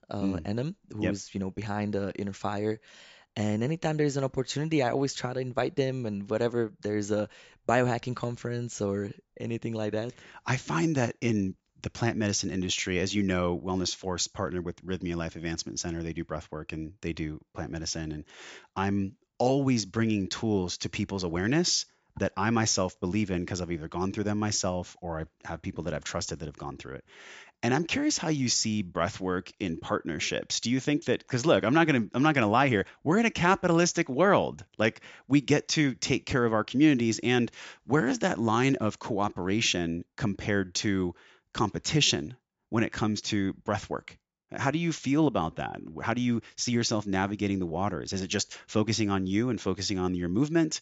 Enem, uh, mm. who yep. is you know behind uh, Inner Fire. And anytime there's an opportunity, I always try to invite them and whatever, there's a biohacking conference or anything like that. I find that in the plant medicine industry, as you know, Wellness Force partnered with Rhythmia Life Advancement Center. They do breath work and they do plant medicine. And I'm always bringing tools to people's awareness that I myself believe in because I've either gone through them myself or I have people that I've trusted that have gone through it. And I'm curious how you see breathwork in partnerships. Do you think that, because look, I'm not, gonna, I'm not gonna lie here, we're in a capitalistic world. Like, we get to take care of our communities. And where is that line of cooperation compared to competition when it comes to breathwork? How do you feel about that? How do you see yourself navigating the waters? Is it just focusing on you and focusing on your movement?